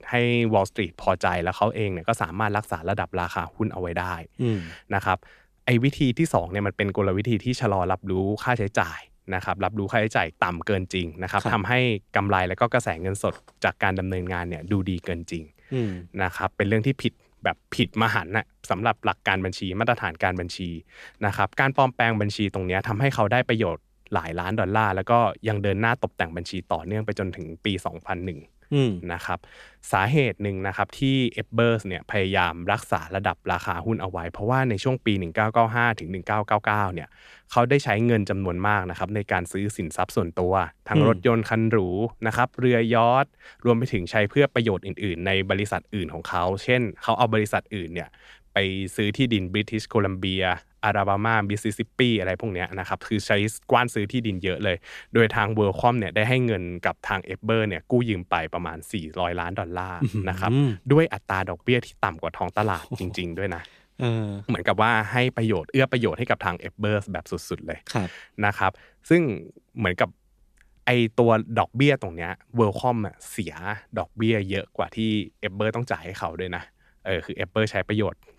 ให้ Wall Street พอใจแล้วเขาเองเนี่ยก็สามารถรักษาระดับราคาหุ้นเอาไว้ได้นะครับไอ้วิธีที่2เนี่ยมันเป็นกลวิธีที่ชะลอรับรู้ค่าใช้จ่ายนะครับรับรู้ค่าใช้จ่ายต่ําเกินจริงนะครับทำให้กําไรแล้วก็กระแสเงินสดจากการดําเนินงานเนี่ยดูดีเกินจริงนะครับเป็นเรื่องที่ผิดแบบผิดมหันนะสำหรับหลักการบัญชีมาตรฐานการบัญชีนะครับการปลอมแปลงบัญชีตรงนี้ทําให้เขาได้ประโยชน์หลายล้านดอลลาร์แล้วก็ยังเดินหน้าตกแต่งบัญชีต่อเนื่องไปจนถึงปี2001นะครับสาเหตุหนึ่งนะครับที่เอเบอร์สเนี่ยพยายามรักษาระดับราคาหุ้นเอาไว้เพราะว่าในช่วงปี1 9 9 5 9เถึง1999เนี่ยเขาได้ใช้เงินจำนวนมากนะครับในการซื้อสินทรัพย์ส่วนตัวทั้งรถยนต์คันหรูนะครับเรือยอดรวมไปถึงใช้เพื่อประโยชน์อื่นๆในบริษัทอื่นของเขาเช่นเขาเอาบริษัทอื่นเนี่ยไปซื้อที่ดินบริ t ิ s โคลัมเบียอาราบาม่าบิสซปีอะไรพวกเนี้นะครับคือใช้กว้านซื้อที่ดินเยอะเลยโดยทางเวิร์ลคอมเนี่ยได้ให้เงินกับทางเอเบอร์เนี่ยกู้ยืมไปประมาณ400ล้านดอลลาร์นะครับด้วยอัตราดอกเบี้ยที่ต่ํากว่าทองตลาดจริงๆด้วยนะเหมือนกับว่าให้ประโยชน์เอื้อประโยชน์ให้กับทางเอเบอร์แบบสุดๆเลยนะครับซึ่งเหมือนกับไอตัวดอกเบี้ยตรงเนี้ยเวิร์ลคมเสียดอกเบี้ยเยอะกว่าที่เอเบอร์ต้องจ่ายให้เขาด้วยนะเออคือ Apple ใช้ประโยชน